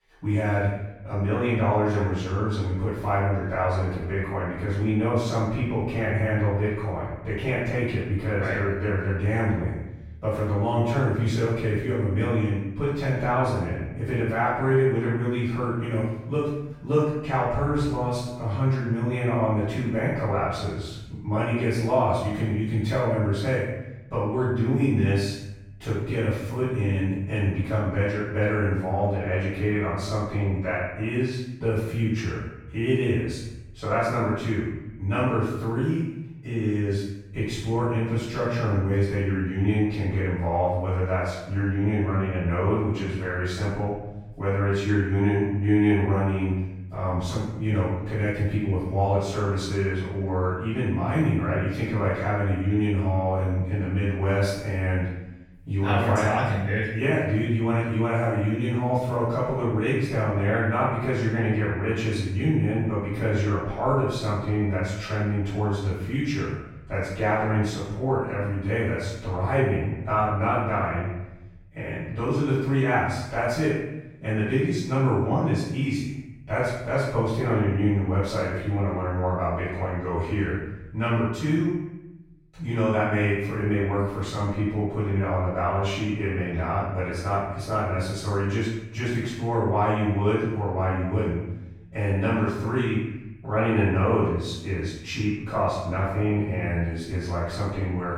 we had a million dollars in reserves and we put 500,000 into Bitcoin because we know some people can't handle Bitcoin. They can't take it because right. they're, they're, they're gambling. But for the long term, if you said, okay, if you have a million, put 10,000 in. If it evaporated, would it really hurt? You know, look. Look, CalPERS lost 100 million on the two bank collapses. Money gets lost. You can you can tell members, "Hey, but we're doing this to get a foot in and become better, better involved and educated on something that is the future. It is." So that's number 2. Number 3 is explore infrastructure and in ways that your union can get involved, whether that's your union running a node, which is very simple, whether it's your union union running um, some you know, connecting people with wallet services or even mining, right? You think of like having a union hall in in the Midwest and you want to Now we're find, talking, dude. Yeah, dude. You wanna you wanna have a union hall, throw a couple of rigs down there, not because you're gonna get rich as a union, but because you're a part of something that's trending towards the future, that's gathering support every day, that's thriving, not not dying. And those are the three asks. That's it. And the biggest number one is easy. That's that's posting on your union website. If you want to learn more about Bitcoin, go here. Number two, you know that may for it may work for some people putting it on the balance sheet. it may not, but it's not it's not necessary. Just just explore why you would or why you wouldn't. And number three, running a node is is cheap, costs nothing and is is like something where,